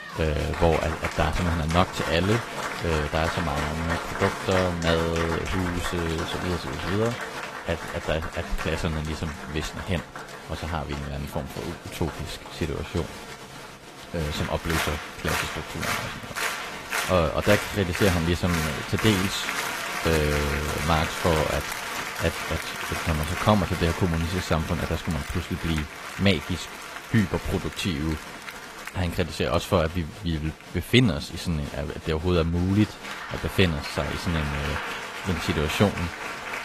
øh, hvor at, at der simpelthen er nok til alle, øh, der er så mange produkter, mad, huse, så videre, så videre, at at der at klasserne ligesom visner hen, og så har vi en eller anden form for utopisk situation, øh, som opløser klassestrukturerne og sådan noget. Og, og der kritiserer han ligesom til dels øh, Marx for, at, at at at når man så kommer til det her kommunistiske samfund, at der skulle man pludselig blive magisk, hyperproduktiv. Han kritiserer også for, at vi, vi vil befinde os i sådan en, at det overhovedet er muligt at befinde sig i sådan en, øh, en situation.